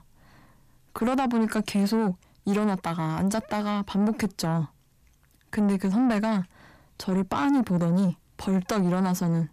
그러다 보니까 계속 일어났다가 앉았다가 반복했죠. 근데 그 선배가 저를 빤히 보더니 벌떡 일어나서는